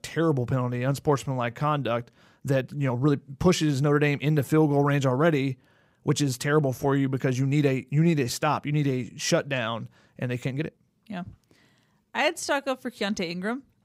terrible penalty unsportsmanlike conduct that you know really pushes notre dame into field goal range already which is terrible for you because you need a you need a stop you need a shutdown and they can't get it yeah i had stock up for Keontae ingram